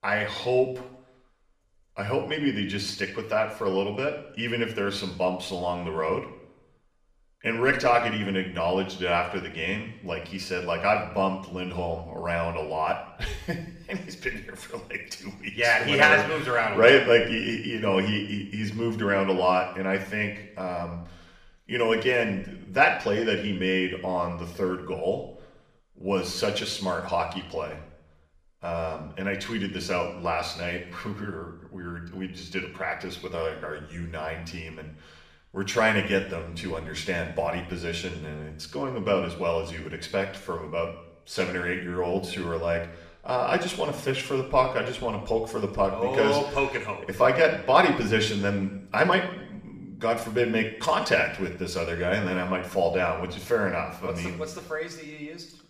i hope I hope maybe they just stick with that for a little bit, even if there are some bumps along the road. and rick Tockett even acknowledged it after the game, like he said, like i've bumped lindholm around a lot, and he's been here for like two weeks. yeah, or he whatever. has moved around a right? lot. right, like he, you know, he, he he's moved around a lot, and i think. Um, you know, again, that play that he made on the third goal was such a smart hockey play. Um, and I tweeted this out last night. We were we were we just did a practice with our, like our U nine team, and we're trying to get them to understand body position, and it's going about as well as you would expect from about seven or eight year olds who are like. Uh, I just want to fish for the puck. I just want to poke for the puck because oh, poke and hope. if I get body position, then I might, God forbid, make contact with this other guy, and then I might fall down, which is fair enough. What's I mean, the, what's the phrase that you used?